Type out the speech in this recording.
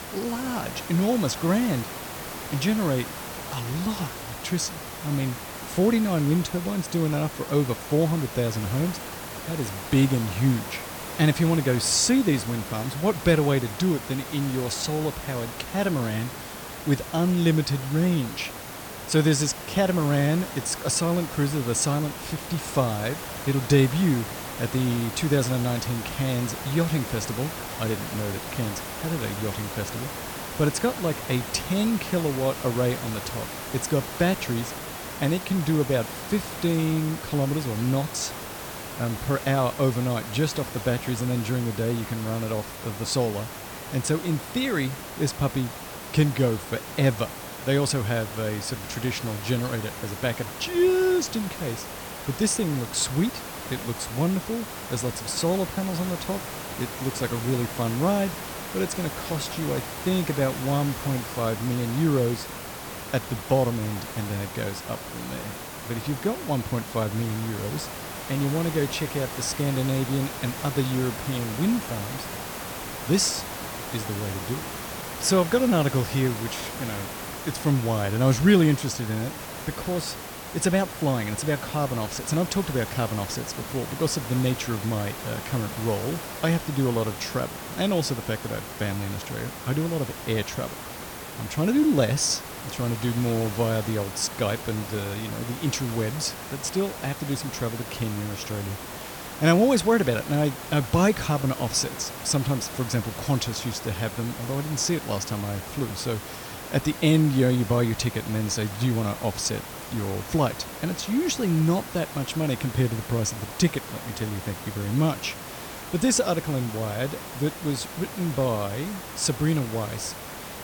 large, enormous, grand, and generate a lot of electricity. I mean, 49 wind turbines doing enough for over 400,000 homes. That is big and huge. And if you want to go see these wind farms, what better way to do it than in your solar powered catamaran with unlimited range? So, there's this catamaran, it's a silent cruiser, the Silent 55. It'll debut at the 2019 Cairns Yachting Festival. I didn't know that Cairns had a yachting festival, but it's got like a 10 kilowatt array on the top. It's got batteries and it can do about 15 kilometers or knots. Um, per hour overnight, just off the batteries, and then during the day, you can run it off of the solar and so, in theory, this puppy can go forever. They also have a sort of a traditional generator as a backup, just in case. but this thing looks sweet, it looks wonderful there 's lots of solar panels on the top. it looks like a really fun ride, but it 's going to cost you I think about one point five million euros at the bottom end, and then it goes up from there but if you 've got one point five million euros and you want to go check out the scandinavian and other european wind farms this is the way to do it so i've got an article here which you know it's from wide and i was really interested in it because it's about flying and it's about carbon offsets and i've talked about carbon offsets before because of the nature of my uh, current role i have to do a lot of travel and also the fact that i have family in australia i do a lot of air travel i'm trying to do less I'm trying to do more via the old Skype and uh, you know the interwebs, but still I have to do some travel to Kenya, Australia, and I'm always worried about it. Now, I, I buy carbon offsets. Sometimes, for example, Qantas used to have them, although I didn't see it last time I flew. So, at the end, you know, you buy your ticket and then say, do you want to offset? Your flight, and it's usually not that much money compared to the price of the ticket. Let me tell you, thank you very much. But this article in Wired that was written by Sabrina Weiss